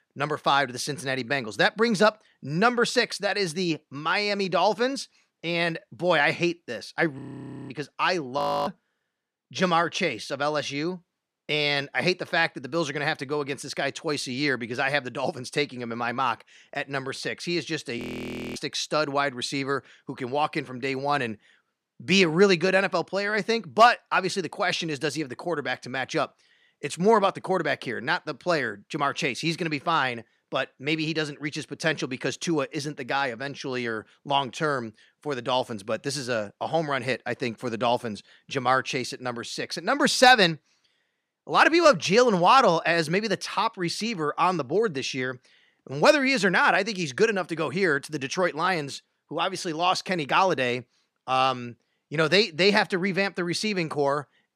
Number five to the Cincinnati Bengals. That brings up number six. That is the Miami Dolphins. And boy, I hate this. I really because I love Jamar Chase of LSU. And I hate the fact that the Bills are going to have to go against this guy twice a year because I have the Dolphins taking him in my mock at number six. He is just a fantastic stud wide receiver who can walk in from day one and be a really good NFL player, I think. But obviously, the question is does he have the quarterback to match up? It's more about the quarterback here, not the player, Jamar Chase. He's going to be fine, but maybe he doesn't reach his potential because Tua isn't the guy eventually or long term for the Dolphins. But this is a, a home run hit, I think, for the Dolphins, Jamar Chase at number six. At number seven, a lot of people have Jalen Waddle as maybe the top receiver on the board this year. And whether he is or not, I think he's good enough to go here to the Detroit Lions, who obviously lost Kenny Galladay. Um, you know, they they have to revamp the receiving core.